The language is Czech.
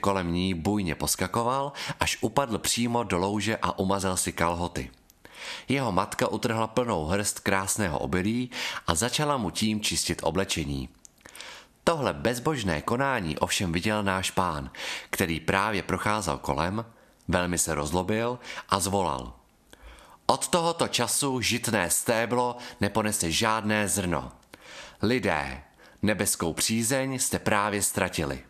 kolem ní bujně poskakoval, až upadl přímo do louže a umazal si kalhoty. Jeho matka utrhla plnou hrst krásného obilí a začala mu tím čistit oblečení. Tohle bezbožné konání ovšem viděl náš pán, který právě procházel kolem, velmi se rozlobil a zvolal: Od tohoto času žitné stéblo neponese žádné zrno. Lidé, nebeskou přízeň jste právě ztratili.